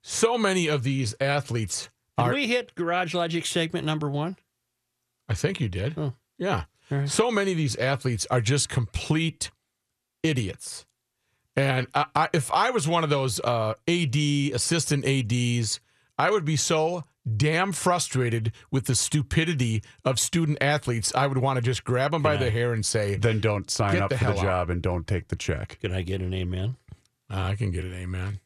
So many of these athletes are. Did we hit garage logic segment number one. I think you did. Oh. Yeah. Right. So many of these athletes are just complete idiots. And I, I, if I was one of those uh, AD assistant ads, I would be so damn frustrated with the stupidity of student athletes i would want to just grab them can by I? the hair and say then don't sign get up the for the job off. and don't take the check can i get an amen uh, i can get an amen